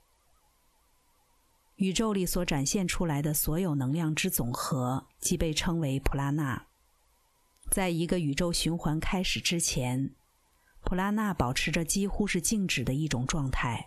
。宇宙里所展现出来的所有能量之总和，即被称为普拉纳。在一个宇宙循环开始之前，普拉纳保持着几乎是静止的一种状态